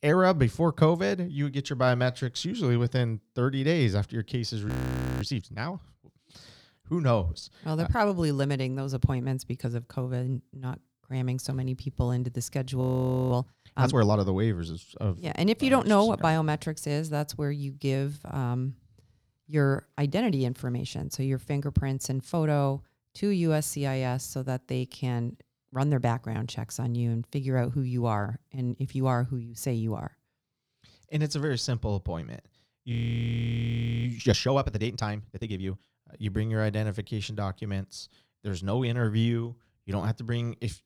era before COVID, you would get your biometrics usually within 30 days after your case is received. Now, who knows? Well, they're uh, probably limiting those appointments because of COVID, and not cramming so many people into the schedule. Um, that's where a lot of the waivers is. Of, yeah, and if you don't know center. what biometrics is, that's where you give um, your identity information, so your fingerprints and photo to USCIS, so that they can run their background checks on you and figure out who you are and if you are who you say you are. And it's a very simple appointment. You just show up at the date and time that they give you you bring your identification documents there's no interview you don't have to bring if